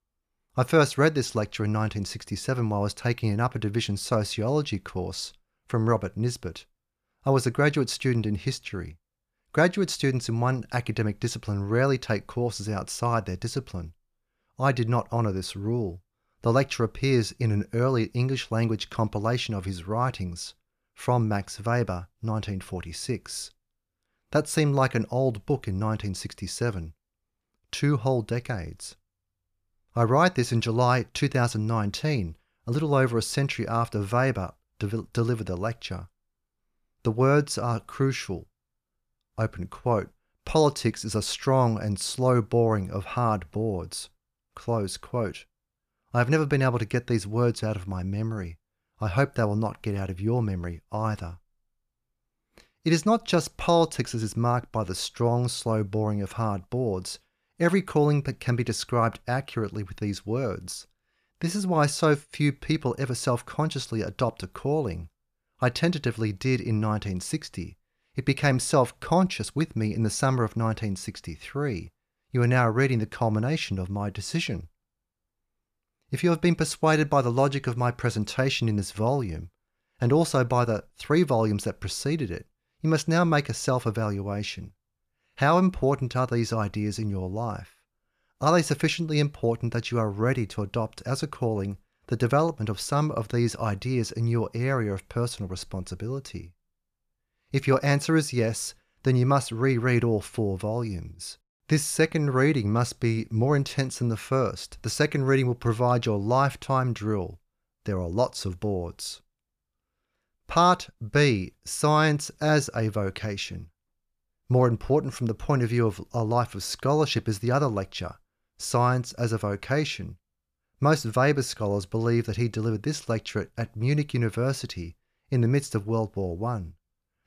I first read this lecture in 1967 while I was taking an upper division sociology course from Robert Nisbet. I was a graduate student in history. Graduate students in one academic discipline rarely take courses outside their discipline. I did not honor this rule. The lecture appears in an early English language compilation of his writings from Max Weber, 1946. That seemed like an old book in 1967 two whole decades. I write this in July 2019, a little over a century after Weber de- delivered the lecture. The words are crucial. Open quote: "Politics is a strong and slow boring of hard boards. Close quote. "I have never been able to get these words out of my memory. I hope they will not get out of your memory either. It is not just politics as is marked by the strong, slow boring of hard boards, every calling that can be described accurately with these words this is why so few people ever self-consciously adopt a calling i tentatively did in 1960 it became self-conscious with me in the summer of 1963 you are now reading the culmination of my decision if you have been persuaded by the logic of my presentation in this volume and also by the three volumes that preceded it you must now make a self-evaluation how important are these ideas in your life? Are they sufficiently important that you are ready to adopt as a calling the development of some of these ideas in your area of personal responsibility? If your answer is yes, then you must reread all four volumes. This second reading must be more intense than the first. The second reading will provide your lifetime drill. There are lots of boards. Part B Science as a Vocation. More important from the point of view of a life of scholarship is the other lecture Science as a Vocation. Most Weber scholars believe that he delivered this lecture at Munich University in the midst of World War I.